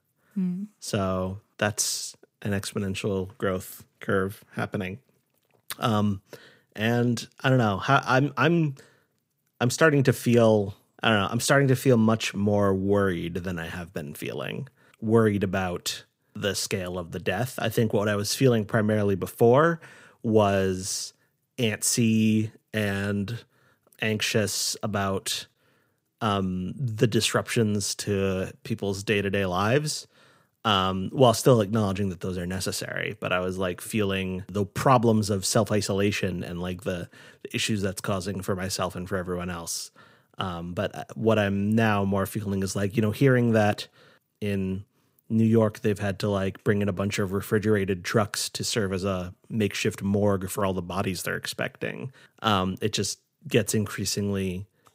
So that's an exponential growth curve happening. Um, and I don't know I'm, I'm, I'm starting to feel. I don't know. I'm starting to feel much more worried than I have been feeling. Worried about the scale of the death. I think what I was feeling primarily before was antsy and anxious about um, the disruptions to people's day to day lives. Um, while well, still acknowledging that those are necessary, but I was like feeling the problems of self-isolation and like the, the issues that's causing for myself and for everyone else. Um, but what I'm now more feeling is like, you know, hearing that in New York they've had to like bring in a bunch of refrigerated trucks to serve as a makeshift morgue for all the bodies they're expecting. Um, it just gets increasingly